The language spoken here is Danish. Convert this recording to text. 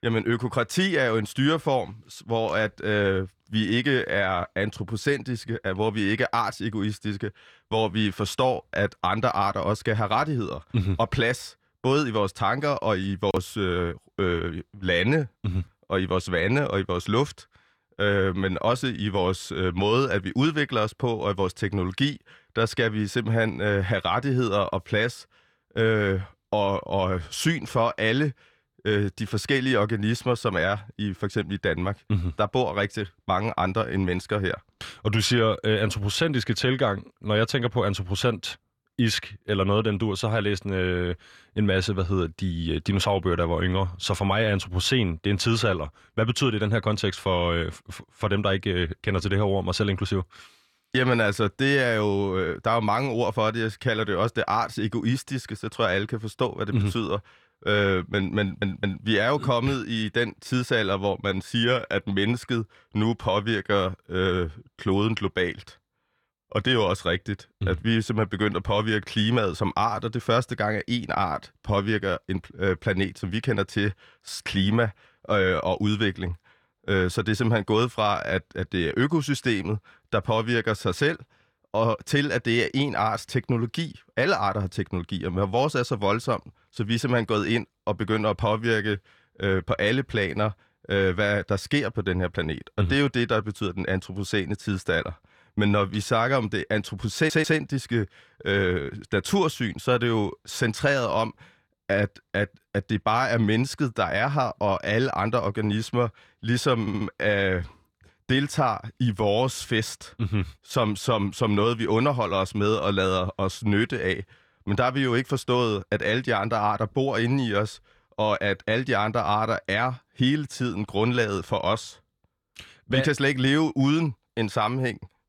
Jamen økokrati er jo en styreform, hvor at, øh, vi ikke er antropocentiske, at hvor vi ikke er artsegoistiske, hvor vi forstår, at andre arter også skal have rettigheder mm-hmm. og plads, både i vores tanker og i vores øh, øh, lande mm-hmm. og i vores vande og i vores luft, øh, men også i vores øh, måde, at vi udvikler os på og i vores teknologi. Der skal vi simpelthen øh, have rettigheder og plads øh, og, og syn for alle de forskellige organismer, som er i for eksempel i Danmark. Mm-hmm. Der bor rigtig mange andre end mennesker her. Og du siger antropocentiske tilgang. Når jeg tænker på antropocentisk, eller noget af den du, så har jeg læst en, en masse hvad hedder de, de dinosaurbøger, der var yngre. Så for mig er antropocen, det er en tidsalder. Hvad betyder det i den her kontekst for, for, for dem, der ikke kender til det her ord, mig selv inklusiv? Jamen altså, det er jo, der er jo mange ord for det. Jeg kalder det også det arts-egoistiske, så jeg tror, jeg alle kan forstå, hvad det betyder. Mm-hmm. Men, men vi er jo kommet i den tidsalder, hvor man siger, at mennesket nu påvirker øh, kloden globalt. Og det er jo også rigtigt, at vi er simpelthen er begyndt at påvirke klimaet som art, og det er første gang, at en art påvirker en øh, planet, som vi kender til, klima øh, og udvikling. Øh, så det er simpelthen gået fra, at, at det er økosystemet, der påvirker sig selv og til, at det er en arts teknologi, alle arter har teknologier, men vores er så voldsom, så vi er simpelthen gået ind og begyndt at påvirke øh, på alle planer, øh, hvad der sker på den her planet. Og mm-hmm. det er jo det, der betyder den antropocæne tidsalder. Men når vi snakker om det antropocentiske øh, natursyn, så er det jo centreret om, at, at, at det bare er mennesket, der er her, og alle andre organismer ligesom er... Øh, deltager i vores fest, mm-hmm. som, som, som noget vi underholder os med og lader os nytte af. Men der har vi jo ikke forstået, at alle de andre arter bor inde i os, og at alle de andre arter er hele tiden grundlaget for os. Men, vi kan slet ikke leve uden en sammenhæng